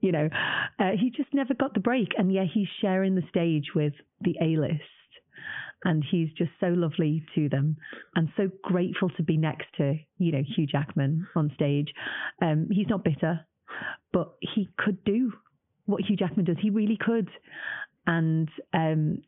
you know. Uh, he just never got the break. And yeah, he's sharing the stage with the A-list. And he's just so lovely to them and so grateful to be next to. You know Hugh Jackman on stage. Um, he's not bitter, but he could do what Hugh Jackman does. He really could, and um,